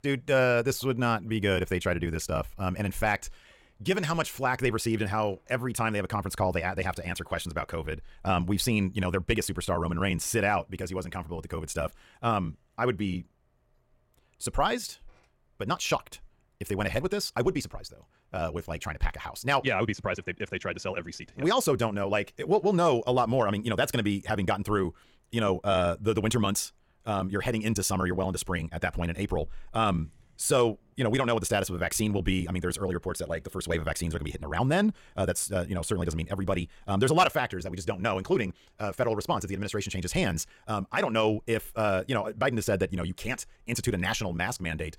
dude, uh, this would not be good if they try to do this stuff. Um, and in fact, given how much flack they've received and how every time they have a conference call, they at, they have to answer questions about COVID. Um, we've seen you know their biggest superstar Roman Reigns sit out because he wasn't comfortable with the COVID stuff. Um, I would be surprised. But not shocked if they went ahead with this. I would be surprised though, uh, with like trying to pack a house now. Yeah, I would be surprised if they if they tried to sell every seat. Yes. We also don't know. Like it, we'll we'll know a lot more. I mean, you know, that's going to be having gotten through. You know, uh, the the winter months. Um, you're heading into summer. You're well into spring at that point in April. Um, so. You know, we don't know what the status of a vaccine will be. I mean, there's early reports that like the first wave of vaccines are gonna be hitting around then. Uh, that's, uh, you know, certainly doesn't mean everybody. Um, there's a lot of factors that we just don't know, including uh, federal response. If the administration changes hands, um, I don't know if, uh, you know, Biden has said that, you know, you can't institute a national mask mandate,